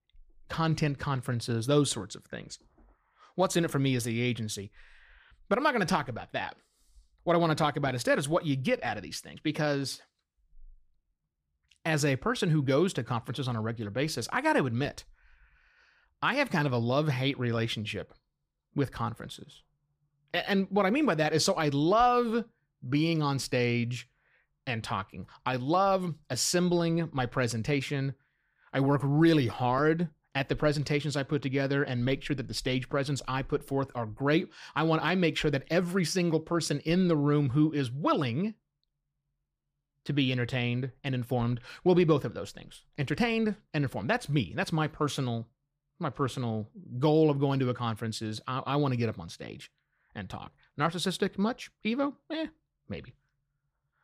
content conferences, those sorts of things. What's in it for me is the agency. But I'm not going to talk about that. What I want to talk about instead is what you get out of these things. Because as a person who goes to conferences on a regular basis, I got to admit, I have kind of a love hate relationship with conferences. And what I mean by that is so I love being on stage and talking, I love assembling my presentation, I work really hard. At the presentations I put together, and make sure that the stage presence I put forth are great. I want I make sure that every single person in the room who is willing to be entertained and informed will be both of those things, entertained and informed. That's me. That's my personal, my personal goal of going to a conference is I, I want to get up on stage and talk. Narcissistic? Much? Evo? Eh, maybe.